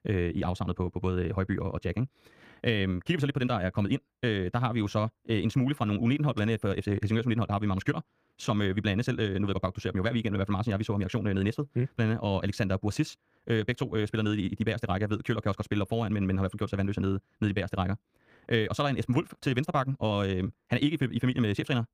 øh, i afsavnet på, på både øh, Højby og, og Jack. Ikke? Øh, kigger vi så lidt på dem, der er kommet ind, øh, der har vi jo så... En smule fra nogle u hold blandt andet fra Helsingørs u hold der har vi Magnus Kjøller, som vi blandt andet selv, nu ved jeg godt, at du ser dem jo hver weekend, men i hvert fald Martin og jeg, vi så ham i aktion nede i Næstved mm. blandt andet, og Alexander Boursis. Begge to spiller nede i de, i de bæreste rækker. Jeg ved, Kjøller kan også godt spille op foran, men, men har i hvert fald gjort sig vandløse nede, nede i de bæreste rækker. Og så er der en Esben Wolf til venstrebakken, og øh, han er ikke i, i familie med cheftræner